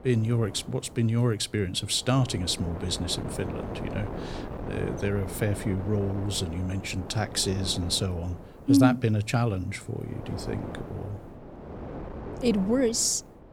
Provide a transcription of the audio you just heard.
Been your ex- What's been your experience of starting a small business in Finland? You know, uh, there are a fair few rules, and you mentioned taxes and so on. Has mm. that been a challenge for you? Do you think? Or it was,